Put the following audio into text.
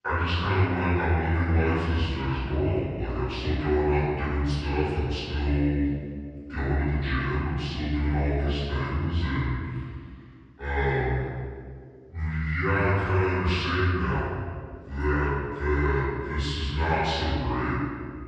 I just kind of went. I'm living life as as normal. Like I'm still going out and doing stuff. I'm still going to the gym. I'm still doing all these things. And um, yeah, I kind of understand now that that this is not so great.